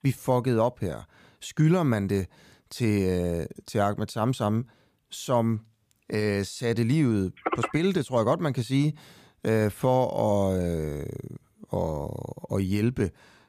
vi fuckede op her. Skylder man det til, uh, til Ahmed Samsam, som uh, satte livet på spil, det tror jeg godt man kan sige, uh, for at uh, og, og hjælpe?